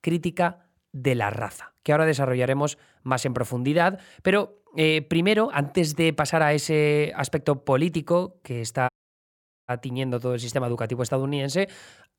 crítica de la raza, que ahora desarrollaremos más en profundidad. Pero eh, primero, antes de pasar a ese aspecto político que está tiñendo todo el sistema educativo estadounidense,